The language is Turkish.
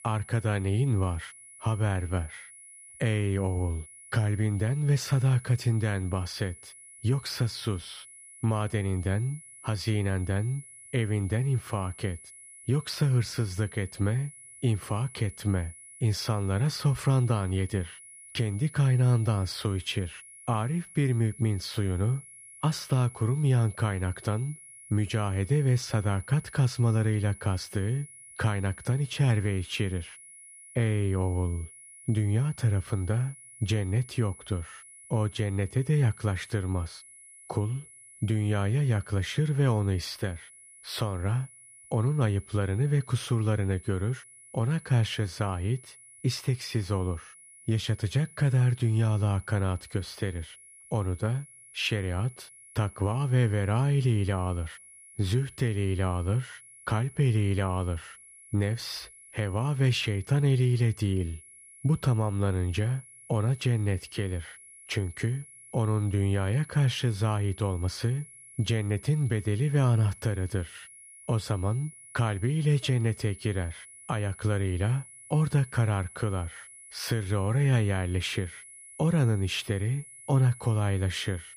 Arkada neyin var? Haber ver. Ey oğul, kalbinden ve sadakatinden bahset, yoksa sus. Madeninden Hazinenden, evinden infak et. Yoksa hırsızlık etme, infak etme. İnsanlara sofrandan yedir. Kendi kaynağından su içir. Arif bir mümin suyunu, asla kurumayan kaynaktan, mücahede ve sadakat kasmalarıyla kastığı, kaynaktan içer ve içirir. Ey oğul! Dünya tarafında cennet yoktur. O cennete de yaklaştırmaz. Kul, Dünyaya yaklaşır ve onu ister. Sonra onun ayıplarını ve kusurlarını görür, ona karşı zahit, isteksiz olur. Yaşatacak kadar dünyalığa kanaat gösterir. Onu da şeriat, takva ve vera ile alır. Zühd ile alır, kalp eliyle alır. Nefs, heva ve şeytan eliyle değil. Bu tamamlanınca ona cennet gelir. Çünkü onun dünyaya karşı zahit olması cennetin bedeli ve anahtarıdır. O zaman kalbiyle cennete girer, ayaklarıyla orada karar kılar. Sırrı oraya yerleşir. Oranın işleri ona kolaylaşır.